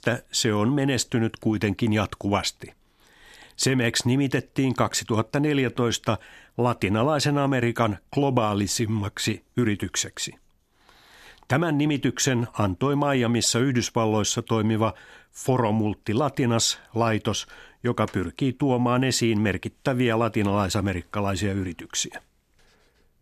se on menestynyt kuitenkin jatkuvasti. Semex nimitettiin 2014 latinalaisen Amerikan globaalisimmaksi yritykseksi. Tämän nimityksen antoi maajamissa Yhdysvalloissa toimiva Foro Multilatinas laitos, joka pyrkii tuomaan esiin merkittäviä latinalaisamerikkalaisia yrityksiä.